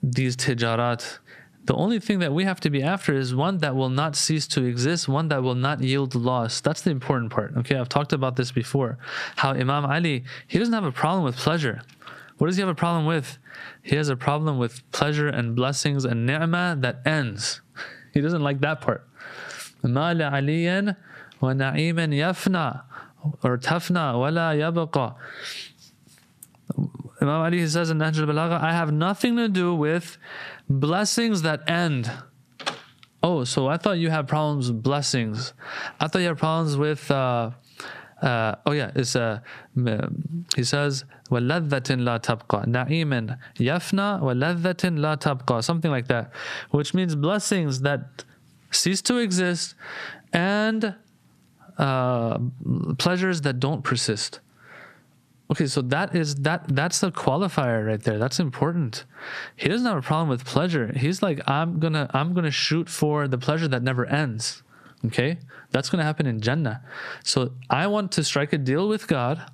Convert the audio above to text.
these tijarat. The only thing that we have to be after is one that will not cease to exist, one that will not yield loss. That's the important part, okay? I've talked about this before. How Imam Ali, he doesn't have a problem with pleasure. What does he have a problem with? He has a problem with pleasure and blessings and ni'mah that ends. He doesn't like that part. يفنى, or تفنى, Imam Ali says in Nahjul Balagha, I have nothing to do with blessings that end Oh, so I thought you had problems with blessings I thought you had problems with uh, uh. Oh yeah, it's a uh, He says وَلَذَّةٍ لَا تَبْقَىٰ yafna wa وَلَذَّةٍ لَا تَبْقَىٰ Something like that Which means blessings that cease to exist And... Uh, pleasures that don't persist okay so that is that that's the qualifier right there that's important he doesn't have a problem with pleasure he's like i'm gonna i'm gonna shoot for the pleasure that never ends okay that's gonna happen in jannah so i want to strike a deal with god